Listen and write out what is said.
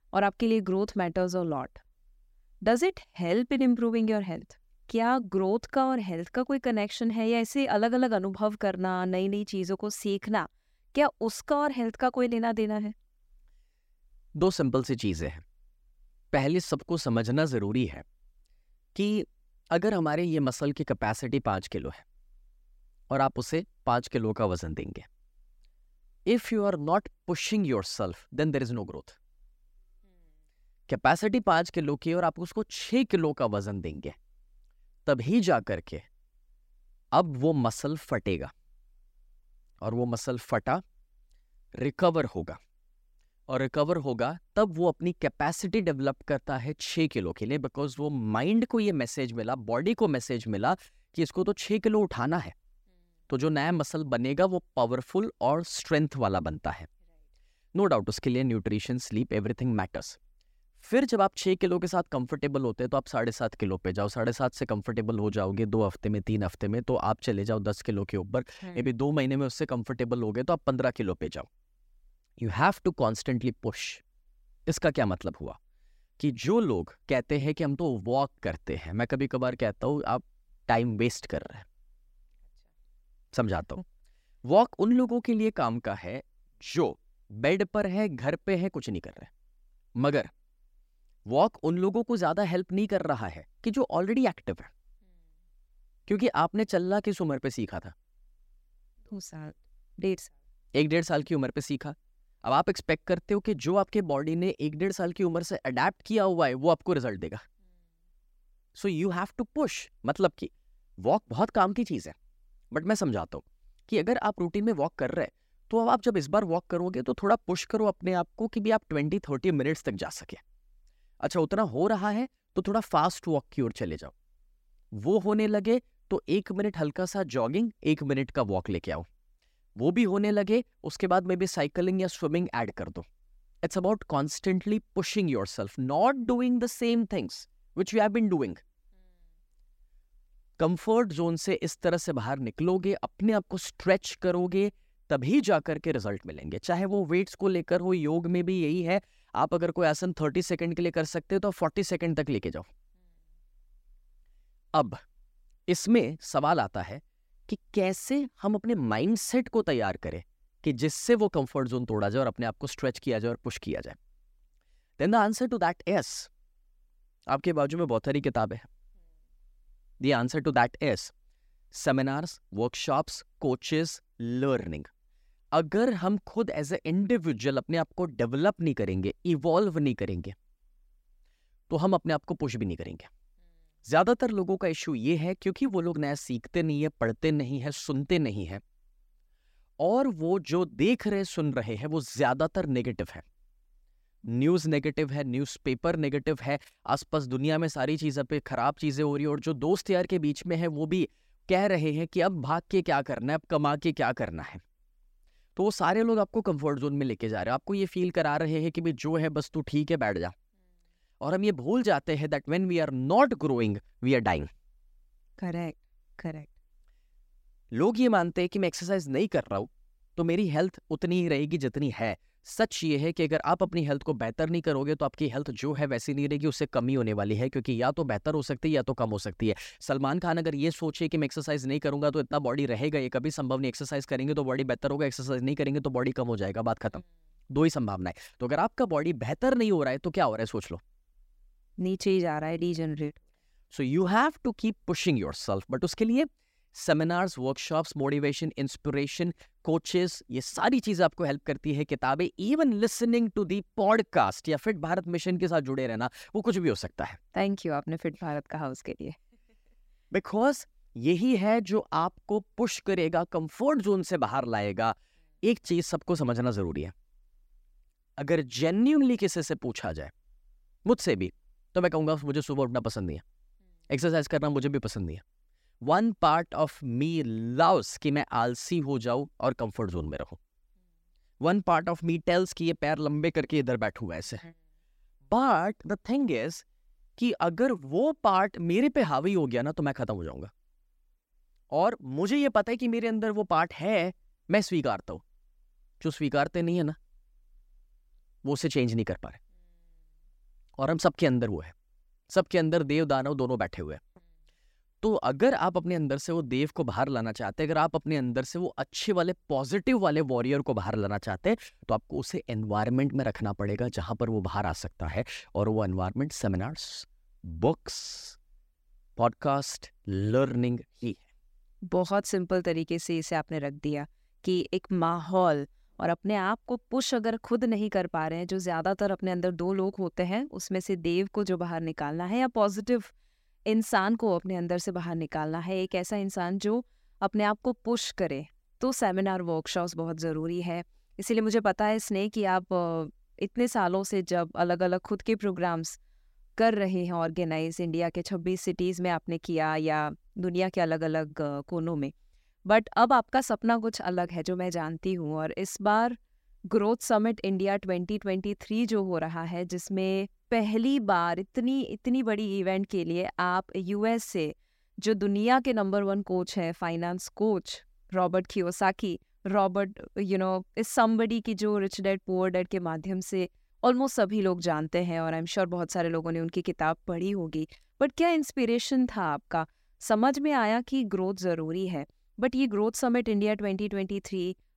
और आपके लिए ग्रोथ मैटर्स और lot. Does it help in improving your health क्या ग्रोथ का और हेल्थ का कोई कनेक्शन है या ऐसे अलग अलग अनुभव करना नई नई चीज़ों को सीखना क्या उसका और हेल्थ का कोई लेना देना है दो सिंपल सी से चीजें हैं पहले सबको समझना जरूरी है कि अगर हमारे ये मसल की कैपेसिटी पाँच किलो है और आप उसे पाँच किलो का वजन देंगे if you are not pushing your self then there is no growth capacity पाँच किलो की और आप उसको छ किलो का वजन देंगे तभी जाकर के अब वो मसल फटेगा और वो मसल फटा रिकवर होगा और रिकवर होगा तब वो अपनी कैपेसिटी डेवलप करता है छ किलो के लिए बिकॉज वो माइंड को ये मैसेज मिला बॉडी को मैसेज मिला कि इसको तो छ किलो उठाना है hmm. तो जो नया मसल बनेगा वो पावरफुल और स्ट्रेंथ वाला बनता है नो right. डाउट no उसके लिए न्यूट्रिशन स्लीप एवरीथिंग मैटर्स फिर जब आप छह किलो के साथ कंफर्टेबल होते हैं तो आप साढ़े सात किलो पे जाओ साढ़े सात से कंफर्टेबल हो जाओगे दो हफ्ते में तीन हफ्ते में तो आप चले जाओ दस किलो के ऊपर मे sure. भी दो महीने में उससे कंफर्टेबल हो गए तो आप पंद्रह किलो पे जाओ You have to constantly push इसका क्या मतलब हुआ कि जो लोग कहते हैं कि हम तो वॉक करते हैं मैं कभी कभार कहता हूं आप टाइम वेस्ट कर रहे हैं समझाता okay. वॉक उन लोगों के लिए काम का है जो बेड पर है घर पे है कुछ नहीं कर रहे मगर वॉक उन लोगों को ज्यादा हेल्प नहीं कर रहा है कि जो ऑलरेडी एक्टिव है क्योंकि आपने चलना किस उम्र पे सीखा था साल। डेढ़ साल।, साल की उम्र पे सीखा अब आप एक्सपेक्ट करते हो कि जो आपके बॉडी ने एक डेढ़ साल की उम्र से अडेप्ट किया हुआ है वो आपको रिजल्ट देगा so you have to push मतलब कि वॉक बहुत काम की चीज है बट मैं समझाता हूं कि अगर आप रूटीन में वॉक कर रहे हैं तो अब आप जब इस बार वॉक करोगे तो थोड़ा पुश करो अपने आप को कि भी आप ट्वेंटी थर्टी मिनट्स तक जा सके अच्छा उतना हो रहा है तो थोड़ा फास्ट वॉक की ओर चले जाओ वो होने लगे तो एक मिनट हल्का सा जॉगिंग एक मिनट का वॉक लेके आओ वो भी होने लगे उसके बाद भी साइकिलिंग या स्विमिंग एड कर दो it's about constantly pushing your self not doing the same things which you have been doing comfort zone से इस तरह से बाहर निकलोगे अपने आप को स्ट्रेच करोगे तभी जाकर के रिजल्ट मिलेंगे चाहे वो वेट्स को लेकर हो योग में भी यही है आप अगर कोई आसन 30 सेकंड के लिए कर सकते हो तो 40 सेकंड तक लेके जाओ अब इसमें सवाल आता है कि कैसे हम अपने माइंड को तैयार करें कि जिससे वो कंफर्ट जोन तोड़ा जाए और अपने आप को स्ट्रेच किया जाए और पुश किया जाए the answer to that S आपके बाजू में बहुत सारी किताबें हैं answer to that S seminars workshops coaches learning अगर हम खुद एज ए इंडिविजुअल अपने आप को डेवलप नहीं करेंगे इवॉल्व नहीं करेंगे तो हम अपने आप को पुश भी नहीं करेंगे ज्यादातर लोगों का इश्यू ये है क्योंकि वो लोग नया सीखते नहीं है पढ़ते नहीं है सुनते नहीं है और वो जो देख रहे सुन रहे है वो ज्यादातर नेगेटिव है न्यूज नेगेटिव है न्यूज पेपर नेगेटिव है आसपास दुनिया में सारी चीजें पे खराब चीजें हो रही है और जो दोस्त यार के बीच में है वो भी कह रहे हैं कि अब भाग के क्या करना है अब कमा के क्या करना है तो वो सारे लोग आपको कंफर्ट जोन में लेके जा रहे हैं आपको ये फील करा रहे हैं कि भाई जो है बस तू ठीक है बैठ जा और हम ये भूल जाते हैं that when we we are we are not growing dying correct correct लोग ये मानते हैं कि मैं एक्सरसाइज नहीं कर रहा हूं तो मेरी हेल्थ उतनी ही रहेगी जितनी है सच ये है कि अगर आप अपनी हेल्थ को बेहतर नहीं करोगे तो आपकी हेल्थ जो है वैसी नहीं रहेगी उससे कमी होने वाली है क्योंकि या तो बेहतर हो सकती है या तो कम हो सकती है सलमान खान अगर ये सोचे कि मैं एक्सरसाइज नहीं करूंगा तो इतना बॉडी रहेगा ये कभी संभव नहीं एक्सरसाइज करेंगे तो बॉडी बेहतर होगा एक्सरसाइज नहीं करेंगे तो बॉडी कम हो जाएगा बात खत्म दो ही संभावना है तो अगर आपका बॉडी बेहतर नहीं हो रहा है तो क्या हो रहा है सोच लो नीचे जा रहा है so you have to keep pushing but उसके लिए सेमिनार्स मोटिवेशन इंस्पिरेशन कोचेस ये सारी चीजें आपको हेल्प करती है किताबें इवन टू दी पॉडकास्ट या फिट भारत मिशन के साथ जुड़े रहना वो कुछ भी हो सकता है थैंक यू आपने फिट भारत कहा उसके लिए बिकॉज यही है जो आपको पुश करेगा कंफर्ट जोन से बाहर लाएगा एक चीज सबको समझना जरूरी है अगर जेन्यूनली किसी से पूछा जाए मुझसे भी तो मैं काम में मुझे सुबह उठना पसंद नहीं है एक्सरसाइज करना मुझे भी पसंद नहीं है one part of me loves कि मैं आलसी हो जाऊं और कंफर्ट जोन में रहूं one part of me tales कि ये पैर लंबे करके इधर बैठो ऐसे बट द थिंग इज कि अगर वो पार्ट मेरे पे हावी हो गया ना तो मैं खत्म हो जाऊंगा और मुझे ये पता है कि मेरे अंदर वो पार्ट है मैं स्वीकार तो जो स्वीकारते नहीं है ना मुझसे चेंज नहीं कर पा रहा और हम सबके अंदर वो है सबके अंदर देव दानव दोनों बैठे हुए हैं तो अगर आप अपने अंदर से वो देव को बाहर लाना चाहते हैं अगर आप अपने अंदर से वो अच्छे वाले पॉजिटिव वाले वॉरियर को बाहर लाना चाहते हैं तो आपको उसे एनवायरमेंट में रखना पड़ेगा जहाँ पर वो बाहर आ सकता है और वो environment seminars books podcast learning बहुत सिंपल तरीके से इसे आपने रख दिया कि एक माहौल और अपने आप को पुश अगर खुद नहीं कर पा रहे हैं जो ज़्यादातर अपने अंदर दो लोग होते हैं उसमें से देव को जो बाहर निकालना है या पॉजिटिव इंसान को अपने अंदर से बाहर निकालना है एक ऐसा इंसान जो अपने आप को पुश करे तो सेमिनार वर्कशॉप्स बहुत ज़रूरी है इसीलिए मुझे पता है इसने कि आप इतने सालों से जब अलग अलग खुद के प्रोग्राम्स कर रहे हैं ऑर्गेनाइज इंडिया के 26 सिटीज में आपने किया या दुनिया के अलग अलग कोनों में बट अब आपका सपना कुछ अलग है जो मैं जानती हूँ और इस बार ग्रोथ समिट इंडिया 2023 जो हो रहा है जिसमें पहली बार इतनी इतनी बड़ी इवेंट के लिए आप यूएस से जो दुनिया के नंबर वन कोच हैं फाइनेंस कोच रॉबर्ट की Robert you you no know, इस की जो रिच डेड पुअर डेड के माध्यम से ऑलमोस्ट सभी लोग जानते हैं और आई एम श्योर बहुत सारे लोगों ने उनकी किताब पढ़ी होगी बट क्या इंस्पिरेशन था आपका समझ में आया कि ग्रोथ ज़रूरी है बट ये ग्रोथ समिट इंडिया